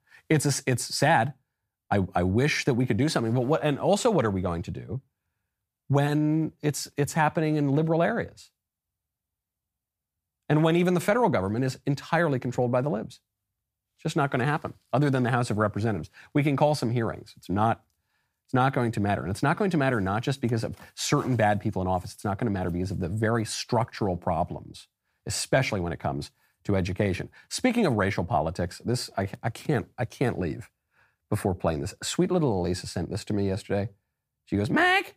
It's a, it's sad. I I wish that we could do something, but what? And also, what are we going to do when it's it's happening in liberal areas, and when even the federal government is entirely controlled by the libs? It's just not going to happen. Other than the House of Representatives, we can call some hearings. It's not. It's not going to matter. And it's not going to matter not just because of certain bad people in office. It's not going to matter because of the very structural problems, especially when it comes to education. Speaking of racial politics, this, I I can't, I can't leave before playing this. Sweet little Elisa sent this to me yesterday. She goes, Mac,